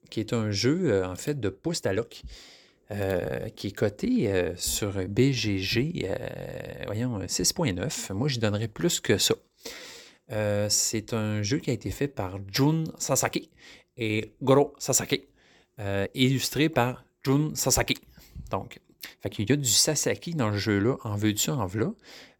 qui est un jeu, euh, en fait, de Postaloc, euh, qui est coté euh, sur BGG, euh, voyons, 6.9. Moi, je donnerais plus que ça. Euh, c'est un jeu qui a été fait par Jun Sasaki et Goro Sasaki, euh, illustré par Jun Sasaki. Donc, il y a du Sasaki dans le jeu là, en vue de en vue là.